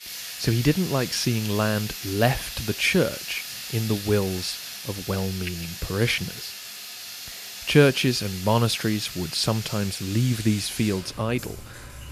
So he didn't like seeing land left to the church in the wills of well-meaning parishioners churches and monasteries would sometimes leave these fields idle